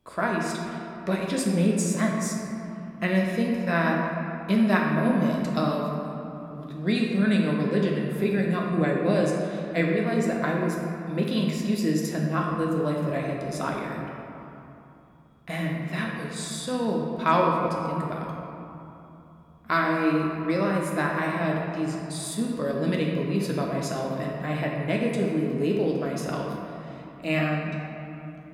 christ but it just made sense and i think that in that moment of relearning a religion and figuring out who i was i realized that i was making excuses to not live the life that i had desired and that was so powerful to think about. I realized that I had these super limiting beliefs about myself and I had negatively labeled myself. And